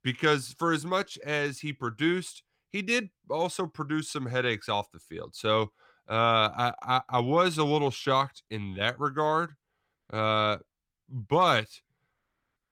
Because for as much as he produced, he did also produce some headaches off the field. So uh, I, I, I was a little shocked in that regard. Uh, but